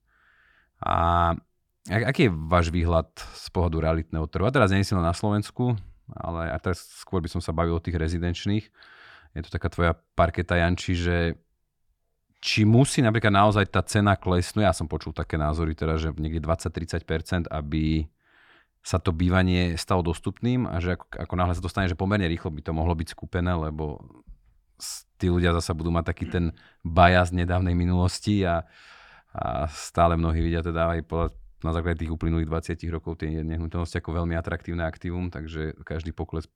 A aký je váš výhľad z pohodu realitného trhu? A ja teraz nemyslím na Slovensku, ale aj teraz skôr by som sa bavil o tých rezidenčných. Je to taká tvoja parketa, Janči, že či musí napríklad naozaj tá cena klesnúť, ja som počul také názory teraz, že niekde 20-30%, aby sa to bývanie stalo dostupným a že ako, ako náhle sa dostane, že pomerne rýchlo by to mohlo byť skúpené, lebo tí ľudia zasa budú mať taký ten z nedávnej minulosti a, a, stále mnohí vidia teda aj na základe tých uplynulých 20 rokov tie nehnuteľnosti ako veľmi atraktívne aktívum, takže každý pokles